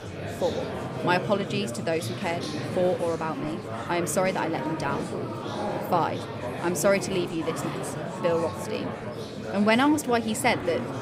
four my apologies to those who cared Four or about me. I am sorry that I let them down. Five. I am sorry to leave you this mess, Bill Rothstein. And when asked why he said that